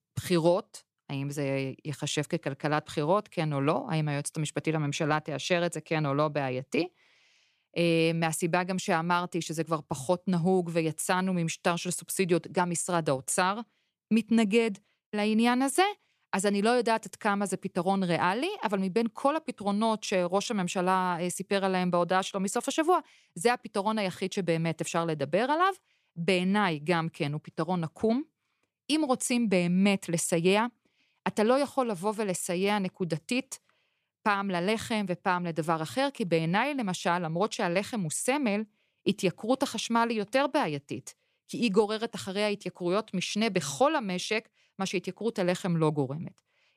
האם זה ייחשב ככלכלת בחירות, כן או לא, האם היועצת המשפטית לממשלה תאשר את זה, כן או לא, בעייתי. מהסיבה גם שאמרתי שזה כבר פחות נהוג ויצאנו ממשטר של סובסידיות, גם משרד האוצר מתנגד לעניין הזה. אז אני לא יודעת עד כמה זה פתרון ריאלי, אבל מבין כל הפתרונות שראש הממשלה סיפר עליהם בהודעה שלו מסוף השבוע, זה הפתרון היחיד שבאמת אפשר לדבר עליו. בעיניי גם כן הוא פתרון עקום. אם רוצים באמת לסייע, אתה לא יכול לבוא ולסייע נקודתית, פעם ללחם ופעם לדבר אחר, כי בעיניי למשל, למרות שהלחם הוא סמל, התייקרות החשמל היא יותר בעייתית. כי היא גוררת אחרי ההתייקרויות משנה בכל המשק, מה שהתייקרות הלחם לא גורמת.